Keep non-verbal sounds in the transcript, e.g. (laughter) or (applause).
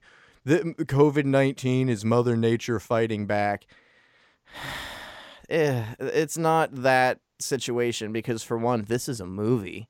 that COVID 19 is Mother Nature fighting back. (sighs) it's not that situation because for one this is a movie